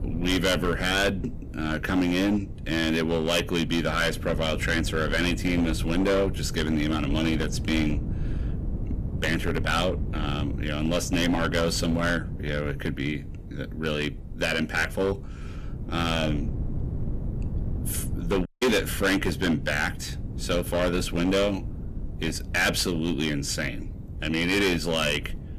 we've ever had uh coming in and it will likely be the highest profile transfer of any team this window just given the amount of money that's being bantered about um you know unless neymar goes somewhere you know it could be really that impactful um, f- the way that Frank has been backed so far this window is absolutely insane. I mean, it is like